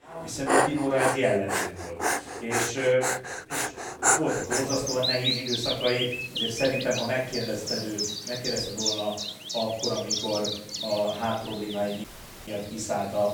És szerintem Pinóra ez jellemző volt. És, és voltak borzasztóan nehéz időszakai, azért szerintem, ha megkérdezted őt, megkérdezted volna akkor, amikor a hát problémái miatt kiszállt a,